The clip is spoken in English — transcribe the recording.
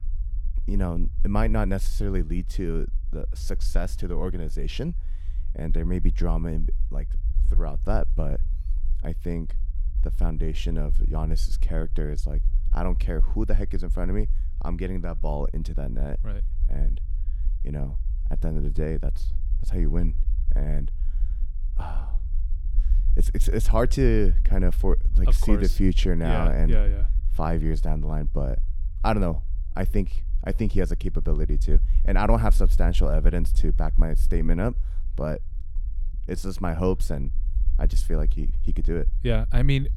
You know, it might not necessarily lead to the success to the organization, and there may be drama in, like throughout that. But I think the foundation of Giannis's character is like I don't care who the heck is in front of me, I'm getting that ball into that net. Right. And you know, at the end of the day, that's that's how you win. And uh, it's it's it's hard to kind of for, like of see the future now yeah, and yeah, yeah. five years down the line. But I don't know. I think. I think he has a capability too, and I don't have substantial evidence to back my statement up, but it's just my hopes, and I just feel like he, he could do it. Yeah, I mean,